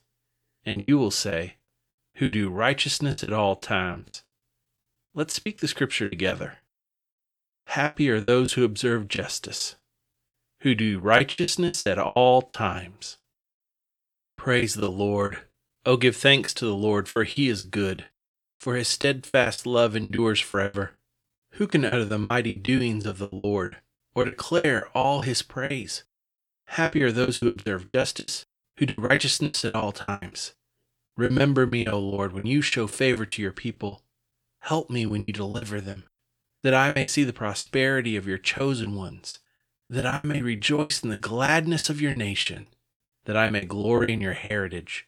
and you will say, "Who do righteousness at all times." Let's speak the scripture together. Happy are those who observe justice, who do righteousness at all times. Praise the Lord. O oh, give thanks to the Lord, for he is good, for his steadfast love endures forever. Who can utter the mighty doings of the Lord, or declare all his praise? Happy are those who observe justice, who do righteousness at all times. Remember me, O Lord, when you show favor to your people. Help me when you deliver them, that I may see the prosperity of your chosen ones, that I may rejoice in the gladness of your nation, that I may glory in your heritage.